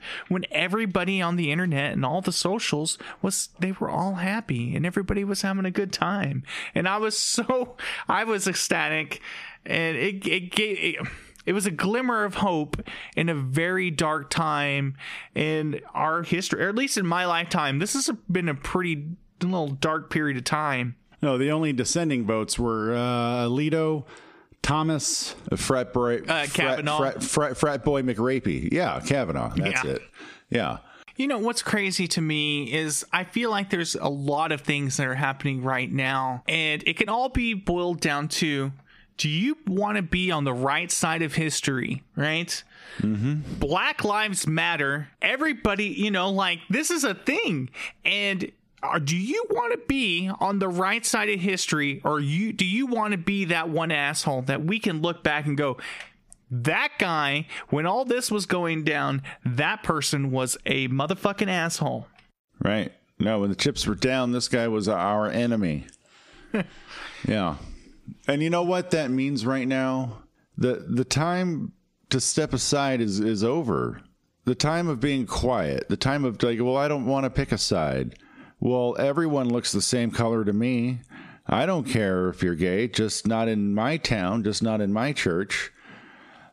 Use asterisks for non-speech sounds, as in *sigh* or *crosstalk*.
when everybody on the internet and all the socials was they were all happy and everybody was having a good time and i was so i was ecstatic and it it gave, it, it was a glimmer of hope in a very dark time in our history or at least in my lifetime this has been a pretty a little dark period of time. No, the only descending votes were uh Alito, Thomas, a frat, boy, uh, frat, frat, frat, frat Boy McRapey. Yeah, Kavanaugh. That's yeah. it. Yeah. You know, what's crazy to me is I feel like there's a lot of things that are happening right now, and it can all be boiled down to do you want to be on the right side of history? Right? Mm-hmm. Black Lives Matter. Everybody, you know, like this is a thing. And or do you want to be on the right side of history, or you do you want to be that one asshole that we can look back and go, "That guy, when all this was going down, that person was a motherfucking asshole." Right. No, when the chips were down, this guy was our enemy. *laughs* yeah, and you know what that means right now the the time to step aside is is over. The time of being quiet, the time of like, well, I don't want to pick a side. Well, everyone looks the same color to me. I don't care if you're gay, just not in my town, just not in my church.